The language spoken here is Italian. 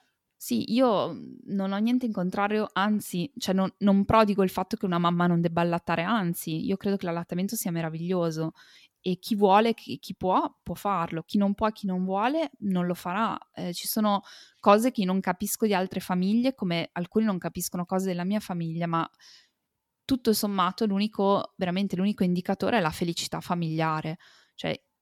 sì. Io non ho niente in contrario, anzi, cioè non, non prodigo il fatto che una mamma non debba allattare, anzi, io credo che l'allattamento sia meraviglioso. E chi vuole, chi, chi può, può farlo. Chi non può, chi non vuole, non lo farà. Eh, ci sono cose che non capisco di altre famiglie, come alcuni non capiscono cose della mia famiglia, ma tutto sommato l'unico, veramente l'unico indicatore è la felicità familiare. Cioè